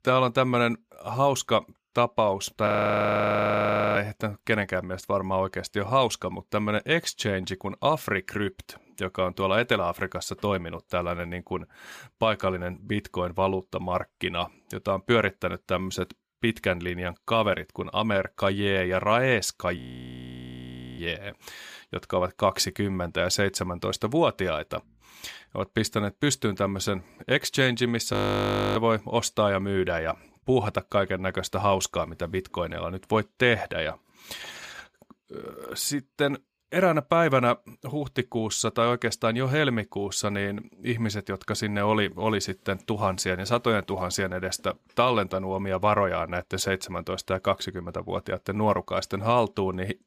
täällä on tämmöinen hauska tapaus, tai ei kenenkään mielestä varmaan oikeasti on hauska, mutta tämmöinen exchange kuin AfriCrypt, joka on tuolla Etelä-Afrikassa toiminut tällainen niin kuin paikallinen bitcoin-valuuttamarkkina, jota on pyörittänyt tämmöiset pitkän linjan kaverit kuin Amer Kaje ja Raes Kaje, jotka ovat 20- ja 17-vuotiaita. ovat pistäneet pystyyn tämmöisen exchange, missä voi ostaa ja myydä ja puhata kaiken näköistä hauskaa, mitä Bitcoinilla nyt voi tehdä. Ja, äh, sitten eräänä päivänä huhtikuussa tai oikeastaan jo helmikuussa, niin ihmiset, jotka sinne oli, oli sitten tuhansien ja satojen tuhansien edestä tallentanut omia varojaan näiden 17- ja 20-vuotiaiden nuorukaisten haltuun, niin